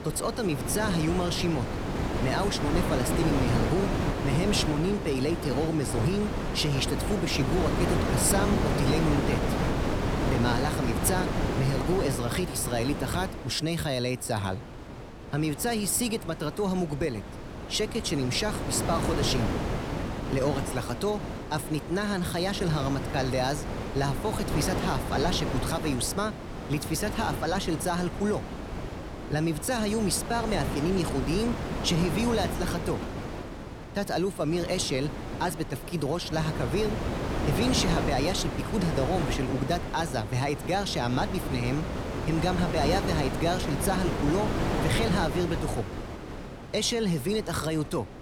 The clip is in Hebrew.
תוצאות המבצע היו מרשימות. 108 פלסטינים נהרגו, מהם 80 פעילי טרור מזוהים שהשתתפו בשיגור רקטות קסאם או טילי נ"ט. במהלך המבצע נהרגו אזרחית ישראלית אחת ושני חיילי צה"ל. המבצע השיג את מטרתו המוגבלת, שקט שנמשך מספר חודשים. לאור הצלחתו, אף ניתנה הנחיה של הרמטכ"ל דאז, להפוך את תפיסת ההפעלה שפותחה ויושמה, לתפיסת ההפעלה של צה"ל כולו. למבצע היו מספר מאפיינים ייחודיים שהביאו להצלחתו. תת-אלוף אמיר אשל, אז בתפקיד ראש להק אוויר, הבין שהבעיה של פיקוד הדרום ושל אוגדת עזה והאתגר שעמד בפניהם, הם גם הבעיה והאתגר של צה"ל כולו וחיל האוויר בתוכו. אשל הבין את אחריותו,